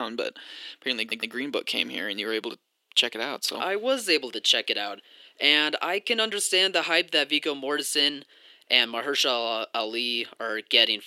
but apparently Green Book came here, and you were able to check it out. So I was able to check it out, and I can understand the hype that Vico Mortison and Mahershala Ali are getting